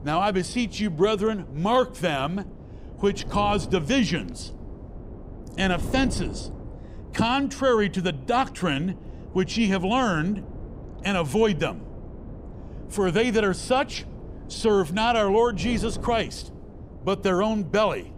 Now I beseech you, brethren, mark them which cause divisions and offenses contrary to the doctrine which ye have learned and avoid them for they that are such serve not our lord jesus christ but their own belly